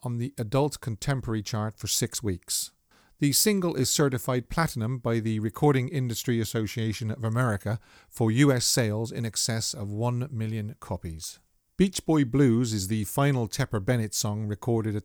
on the adult contemporary chart for six weeks the single is certified platinum by the Recording Industry Association of America for U.S. sales in excess of one million copies. Beach Boy Blues is the final Tepper Bennett song recorded